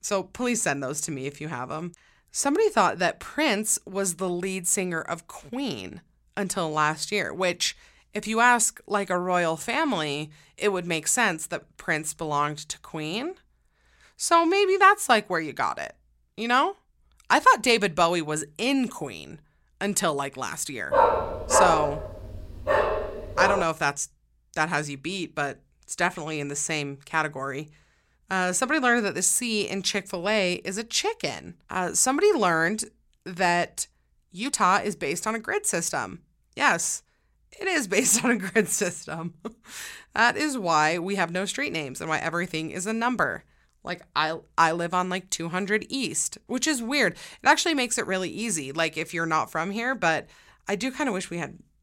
So please send those to me if you have them. Somebody thought that Prince was the lead singer of Queen until last year, which if you ask like a royal family, it would make sense that Prince belonged to Queen. So maybe that's like where you got it. You know? I thought David Bowie was in Queen. Until like last year. So I don't know if that's that has you beat, but it's definitely in the same category. Uh, somebody learned that the C in Chick fil A is a chicken. Uh, somebody learned that Utah is based on a grid system. Yes, it is based on a grid system. that is why we have no street names and why everything is a number like I, I live on like 200 east which is weird it actually makes it really easy like if you're not from here but i do kind of wish we had